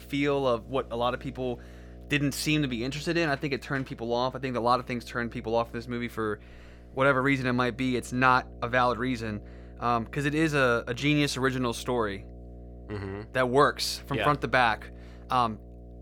feel of what a lot of people didn't seem to be interested in i think it turned people off i think a lot of things turned people off in this movie for whatever reason it might be it's not a valid reason because um, it is a, a genius original story mm-hmm. that works from yeah. front to back Um